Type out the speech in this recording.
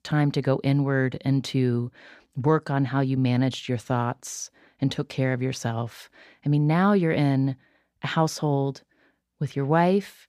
time to go inward and to work on how you managed your thoughts and took care of yourself i mean now you're in a household with your wife